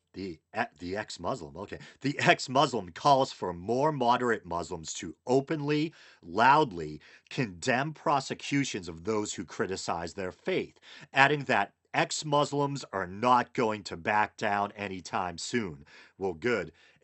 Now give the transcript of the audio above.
the at the ex-Muslim, okay. The ex-Muslim calls for more moderate Muslims to openly, loudly condemn prosecutions of those who criticize their faith, adding that ex-muslims are not going to back down anytime soon. well, good.